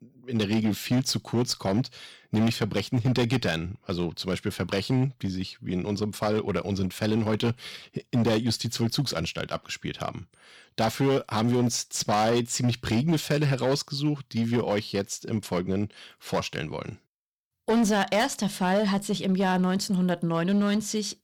In der Regel viel zu kurz kommt, nämlich Verbrechen hinter Gittern, also zum Beispiel Verbrechen, die sich wie in unserem Fall oder unseren Fällen heute in der Justizvollzugsanstalt abgespielt haben. Dafür haben wir uns zwei ziemlich prägende Fälle herausgesucht, die wir euch jetzt im Folgenden vorstellen wollen. Unser erster Fall hat sich im Jahr 1999